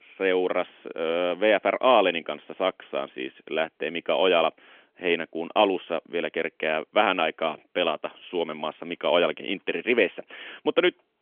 seuras VFR Aalenin kanssa Saksaan siis lähtee Mika Ojala heinäkuun alussa vielä kerkeää vähän aikaa pelata Suomen maassa Mika Ojalkin Interin riveissä. Mutta nyt